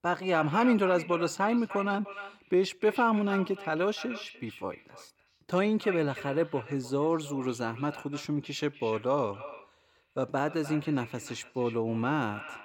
بقیه هم همینطور از بالا سعی میکنن بهش بفهمونن که تلاشش بیفاید است تا اینکه بالاخره با هزار زور و زحمت خودش رو میکشه بالا و بعد از اینکه نفسش بالا اومد